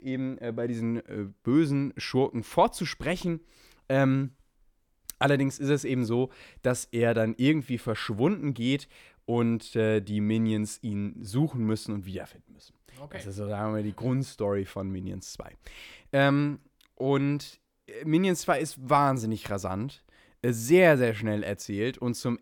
eben äh, bei diesen äh, bösen Schurken vorzusprechen ähm, Allerdings ist es eben so, dass er dann irgendwie verschwunden geht und äh, die Minions ihn suchen müssen und wiederfinden müssen. Okay. Das ist so wir die Grundstory von Minions 2. Ähm, und Minions 2 ist wahnsinnig rasant, sehr, sehr schnell erzählt, und zum